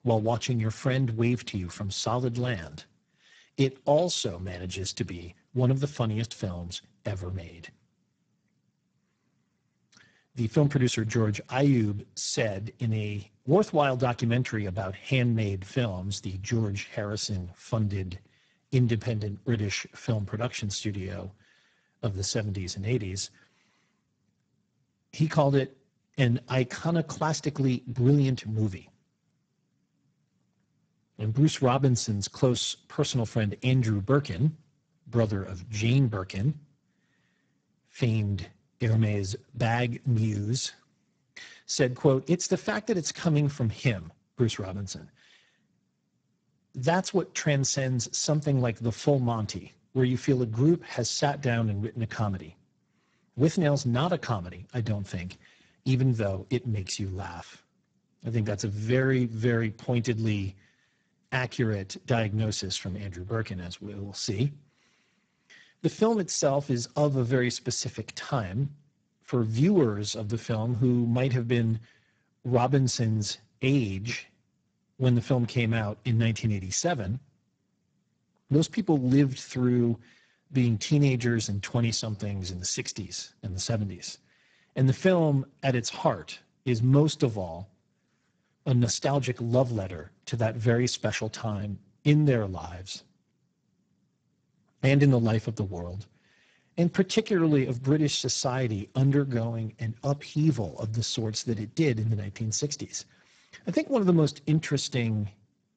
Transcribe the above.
while watching your friend wave to you from solid land, it also manages to be." One of the funniest films ever made. The film producer George Ayub said in a worthwhile documentary about handmade films, the George Harrison funded independent British film production studio of the seventies and eighties, he called it an iconoclastically brilliant movie. And Bruce Robinson's close personal friend Andrew Birkin. Brother of Jane Birkin, famed Herme's Bag Muse, said, quote, It's the fact that it's coming from him, Bruce Robinson. That's what transcends something like the full Monty, where you feel a group has sat down and written a comedy. With not a comedy, I don't think, even though it makes you laugh. I think that's a very, very pointedly accurate diagnosis from Andrew Birkin, as we will see. The film itself is of a very specific time for viewers of the film who might have been Robinson's age when the film came out in 1987. Those people lived through being teenagers and 20 somethings in the 60s and the 70s. And the film, at its heart, is most of all a nostalgic love letter to that very special time in their lives. And in the life of the world, and particularly of British society undergoing an upheaval of the sorts that it did in the 1960s. I think one of the most interesting,